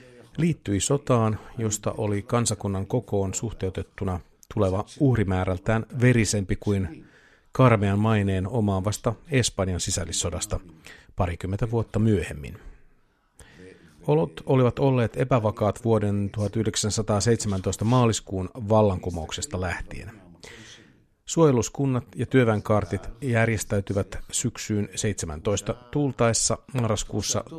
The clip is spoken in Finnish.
liittyi sotaan, josta oli kansakunnan kokoon suhteutettuna tuleva uhrimäärältään verisempi kuin karmean maineen omaavasta Espanjan sisällissodasta parikymmentä vuotta myöhemmin. Olot olivat olleet epävakaat vuoden 1917 maaliskuun vallankumouksesta lähtien. Suojeluskunnat ja työväenkaartit järjestäytyvät syksyyn 17 tultaessa. Marraskuussa